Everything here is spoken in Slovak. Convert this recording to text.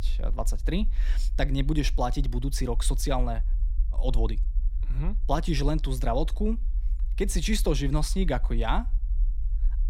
tak nebudeš platiť budúci rok sociálne odvody. Mm-hmm. Platíš len tú zdravotku. Keď si čisto živnostník ako ja,